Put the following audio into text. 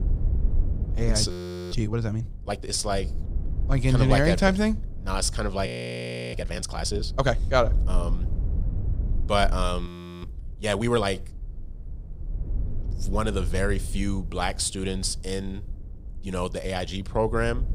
AIG, it's, what does that mean? Like it's like like in the learning thing? No, it's kind of like advanced classes. Okay, got it. Um but um yeah, we were like one of the very few Black students in, you know, the AIG program,